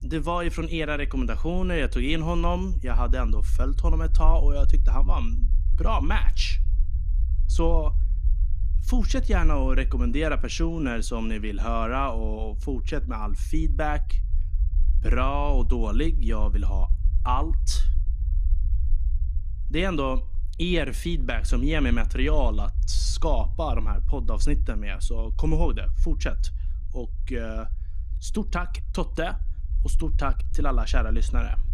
det var ju från era rekommendationer, jag tog in honom, jag hade ändå följt honom ett tag och jag tyckte han var en bra match. Så... Fortsätt gärna att rekommendera personer som ni vill höra och fortsätt med all feedback. Bra och dålig, jag vill ha allt. Det är ändå er feedback som ger mig material att skapa de här poddavsnitten med. Så kom ihåg det, fortsätt. Och stort tack Totte! Och stort tack till alla kära lyssnare!